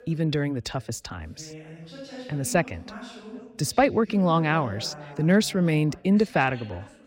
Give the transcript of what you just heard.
even during the toughest times and the second despite working long hours the nurse remained indefatigable